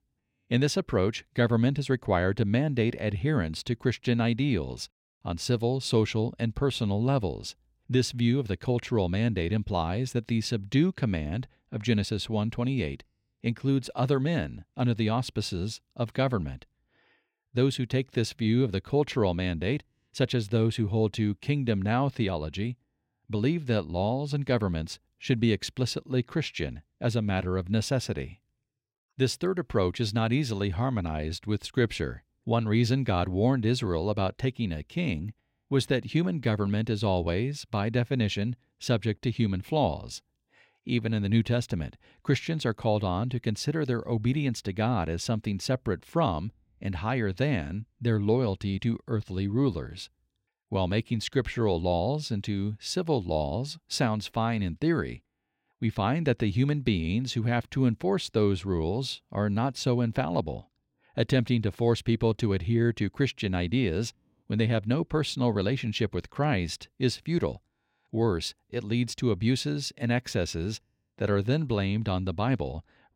In this approach, government is required to mandate adherence to Christian ideals on civil, social, and personal levels. This view of the cultural mandate implies that the "subdue command" of genesis one twenty eight includes other men under the auspices of government. Those who take this view of the cultural mandate, such as those who hold to "Kingdom Now" theology, believe that laws and governments should be explicitly Christian as a matter of necessity. This third approach is not easily harmonized with Scripture. One reason God warned Israel about taking a king was that human government is always, by definition, subject to human flaws. Even in the New Testament, Christians are called on to consider their obedience to God as something separate from, and higher than, their loyalty to earthly rulers. While making scriptural laws into civil laws sounds fine in theory, we find that the human beings who have to enforce those rules are not so infallible. Attempting to force people to adhere to Christian ideas when they have no personal relationship with Christ is futile. Worse, it leads to abuses and excesses that are then blamed on the Bible